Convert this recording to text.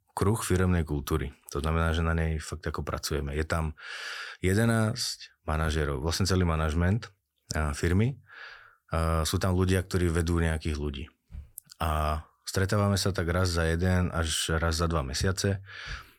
kruh firemnej kultúry. To znamená, že na nej fakt ako pracujeme. Je tam 11 manažerov, vlastne celý manažment firmy. A sú tam ľudia, ktorí vedú nejakých ľudí. A stretávame sa tak raz za jeden až raz za dva mesiace.